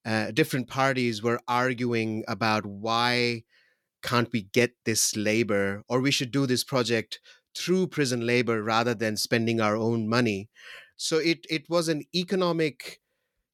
uh, different parties were arguing about why can't we get this labor, or we should do this project through prison labor rather than spending our own money. So it it was an economic